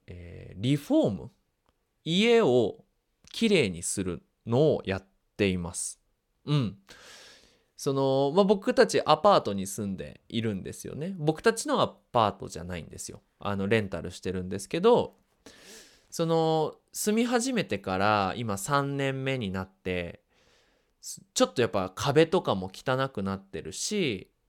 えー、リフォーム。家をきれいにするのをやっています。うん。その、ま、僕たちアパートに住んでいるんですよね。僕たちのアパートじゃないんですよ。あの、レンタルしてるんですけど、その、住み始めてから今3年目になって、ちょっとやっぱ壁とかも汚くなってるし、